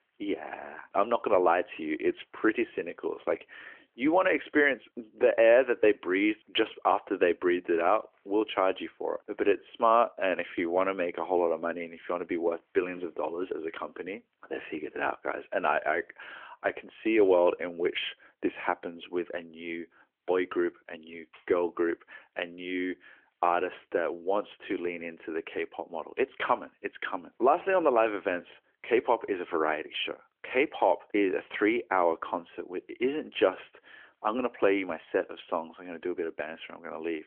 yeah i'm not going to lie to you it's pretty cynical it's like you want to experience the air that they breathe just after they breathe it out we'll charge you for it but it's smart and if you want to make a whole lot of money and if you want to be worth billions of dollars as a company they figured it out guys and i i, I can see a world in which this happens with a new Boy group, a new girl group, a new artist that wants to lean into the K-pop model—it's coming. It's coming. Lastly, on the live events, K-pop is a variety show. K-pop is a three-hour concert, which isn't just. I'm going to play you my set of songs. I'm going to do a bit of banter. I'm going to